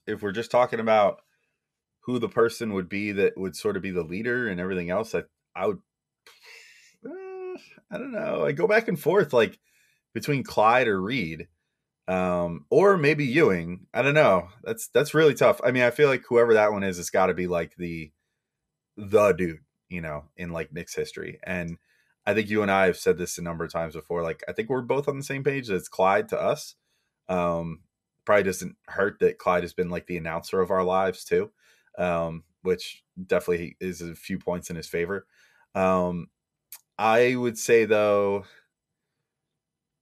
if we're just talking about who the person would be that would sort of be the leader and everything else i i would uh, i don't know i go back and forth like between clyde or reed um, or maybe ewing i don't know that's that's really tough i mean i feel like whoever that one is it's got to be like the the dude you know in like nick's history and I think you and I have said this a number of times before. Like, I think we're both on the same page as Clyde to us. Um, probably doesn't hurt that Clyde has been like the announcer of our lives too. Um, which definitely is a few points in his favor. Um, I would say though,